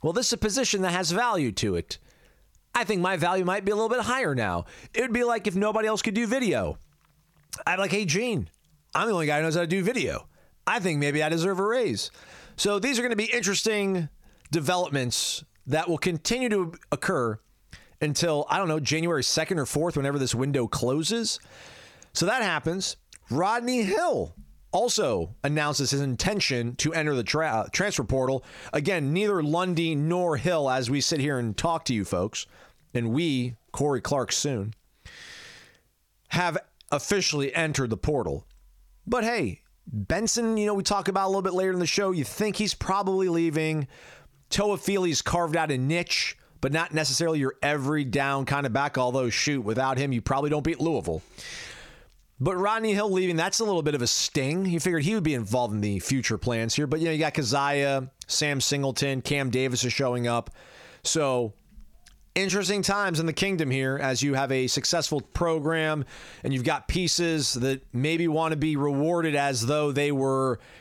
well, this is a position that has value to it. I think my value might be a little bit higher now. It'd be like if nobody else could do video. I'd be like hey Gene. I'm the only guy who knows how to do video. I think maybe I deserve a raise. So these are going to be interesting developments that will continue to occur until, I don't know, January 2nd or 4th, whenever this window closes. So that happens. Rodney Hill also announces his intention to enter the tra- transfer portal. Again, neither Lundy nor Hill, as we sit here and talk to you folks, and we, Corey Clark, soon, have officially entered the portal. But, hey, Benson, you know, we talk about a little bit later in the show. You think he's probably leaving. Toa Feely's carved out a niche, but not necessarily your every down kind of back. Although, shoot, without him, you probably don't beat Louisville. But Rodney Hill leaving, that's a little bit of a sting. You figured he would be involved in the future plans here. But, you know, you got Keziah, Sam Singleton, Cam Davis is showing up. So, interesting times in the kingdom here as you have a successful program. And you've got pieces that maybe want to be rewarded as though they were